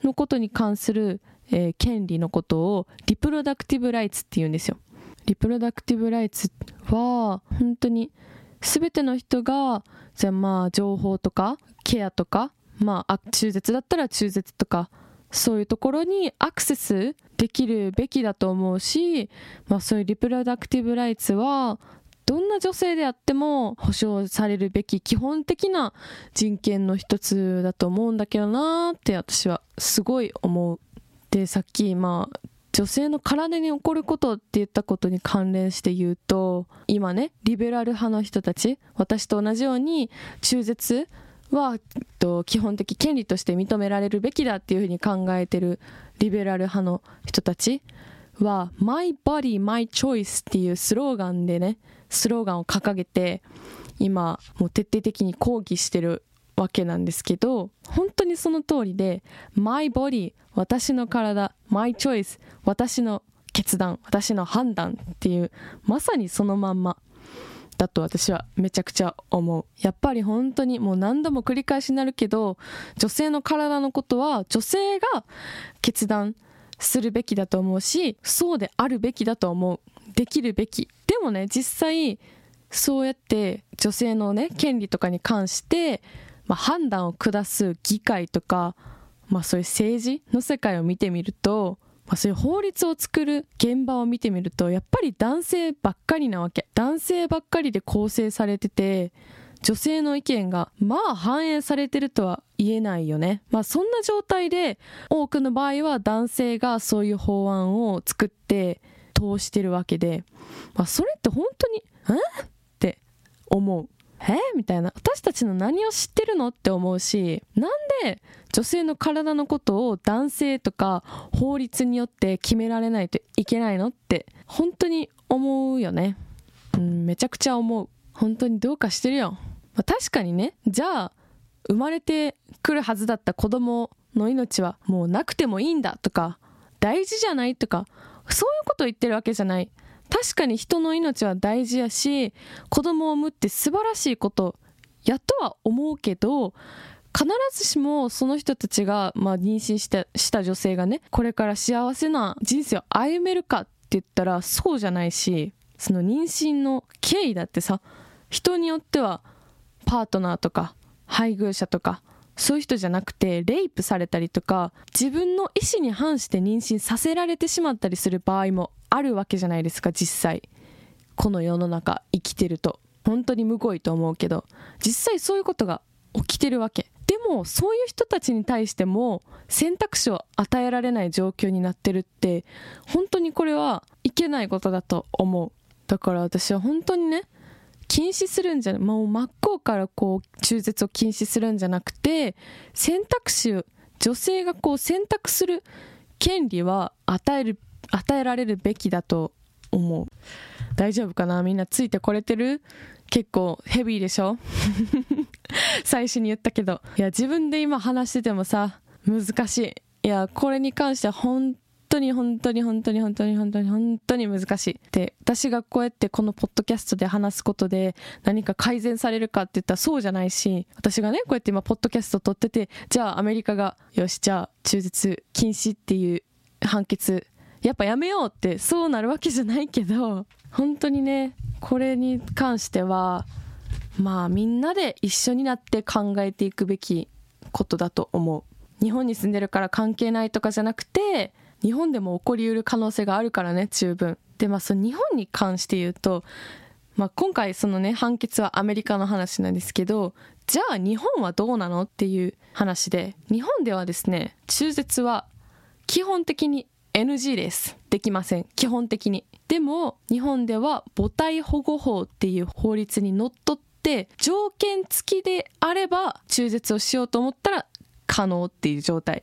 のことに関するえ権利のことをリプロダクティブライツって言うんですよ。リプロダクティブ・ライツは本当にに全ての人があまあ情報とかケアとか、まあ、中絶だったら中絶とかそういうところにアクセスできるべきだと思うし、まあ、そういうリプロダクティブ・ライツはどんな女性であっても保障されるべき基本的な人権の一つだと思うんだけどなーって私はすごい思う。でさっき今女性の体に起こることって言ったことに関連して言うと今ねリベラル派の人たち私と同じように中絶は、えっと、基本的権利として認められるべきだっていうふうに考えてるリベラル派の人たちは「My body, my choice」っていうスローガンでねスローガンを掲げて今もう徹底的に抗議してるわけなんですけど本当にその通りで「My body, 私の体 ,my choice」私の決断私の判断っていうまさにそのまんまだと私はめちゃくちゃ思うやっぱり本当にもう何度も繰り返しになるけど女性の体のことは女性が決断するべきだと思うしそうであるべきだと思うできるべきでもね実際そうやって女性のね権利とかに関して、まあ、判断を下す議会とか、まあ、そういう政治の世界を見てみるとそういう法律を作る現場を見てみるとやっぱり男性ばっかりなわけ男性ばっかりで構成されてて女性の意見がまあ反映されてるとは言えないよねまあそんな状態で多くの場合は男性がそういう法案を作って通してるわけで、まあ、それって本当に「えっ?」って思う「えみたいな私たちの何を知ってるのって思うしなんで女性の体のことを男性とか法律によって決められないといけないのって本当に思うよね。うんめちゃくちゃ思う。本当にどうかしてるよ。まあ、確かにね、じゃあ生まれてくるはずだった子供の命はもうなくてもいいんだとか大事じゃないとかそういうことを言ってるわけじゃない。確かに人の命は大事やし子供を産むって素晴らしいことやとは思うけど必ずしもその人たちが、まあ、妊娠した,した女性がねこれから幸せな人生を歩めるかって言ったらそうじゃないしその妊娠の経緯だってさ人によってはパートナーとか配偶者とかそういう人じゃなくてレイプされたりとか自分の意思に反して妊娠させられてしまったりする場合もあるわけじゃないですか実際この世の中生きてると本当に無ごいと思うけど実際そういうことが起きてるわけでもそういう人たちに対しても選択肢を与えられない状況になってるって本当にこれはいけないことだと思うだから私は本当にね禁止するんじゃもう真っ向からこう中絶を禁止するんじゃなくて選択肢を女性がこう選択する権利は与え,る与えられるべきだと思う大丈夫かなみんなついてこれてる結構ヘビーでしょ 最初に言ったけどいや自分で今話しててもさ難しいいやこれに関しては本当,本当に本当に本当に本当に本当に本当に難しいって私がこうやってこのポッドキャストで話すことで何か改善されるかって言ったらそうじゃないし私がねこうやって今ポッドキャスト撮っててじゃあアメリカがよしじゃあ中絶禁止っていう判決やっぱやめようってそうなるわけじゃないけど本当にねこれに関しては。まあみんなで一緒になって考えていくべきことだと思う日本に住んでるから関係ないとかじゃなくて日本でも起こりうる可能性があるからね十分。でまあそ日本に関して言うとまあ今回そのね判決はアメリカの話なんですけどじゃあ日本はどうなのっていう話で日本ではですね中絶は基本的に NG です。ででできません基本本的ににも日本では母体保護法法っっていう法律にのっとってで条件付きであれば中絶をしよううと思っったら可能っていう状態